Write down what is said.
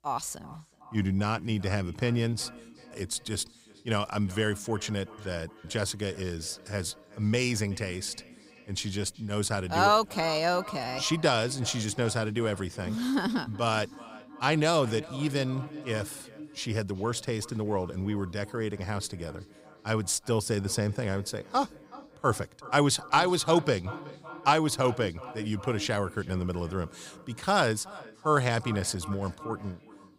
awesome you do not need to have opinions it's just you know i'm very fortunate that jessica is has amazing taste and she just knows how to do okay, it okay okay she does and she just knows how to do everything but i know that even if she had the worst taste in the world and we were decorating a house together i would still say the same thing i would say oh, perfect i was i was hoping i was hoping that you'd put a shower curtain in the middle of the room because her happiness is more important